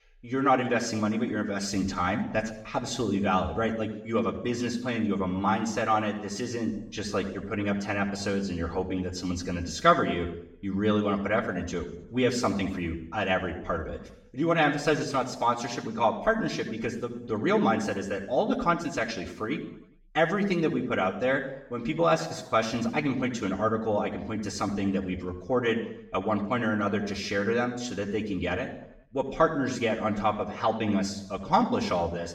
you're not investing money but you're investing time that's absolutely valid right like you have a business plan you have a mindset on it this isn't just like you're putting up 10 episodes and you're hoping that someone's going to discover you you really want to put effort into it we have something for you at every part of it do you want to emphasize it's not sponsorship we call it partnership because the the real mindset is that all the content's actually free Everything that we put out there, when people ask us questions, I can point to an article, I can point to something that we've recorded at one point or another to share to them so that they can get it. What partners get on top of helping us accomplish all this